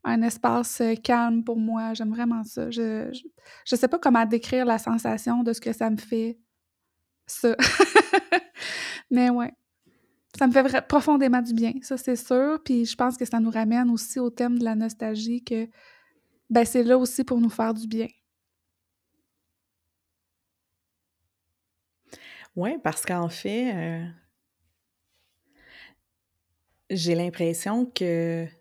un espace calme pour moi. J'aime vraiment ça. Je, je, je sais pas comment décrire la sensation de ce que ça me fait. Ça. Mais oui. Ça me fait vrai, profondément du bien, ça, c'est sûr. Puis je pense que ça nous ramène aussi au thème de la nostalgie que... Ben, c'est là aussi pour nous faire du bien. Oui, parce qu'en fait, euh, j'ai l'impression que,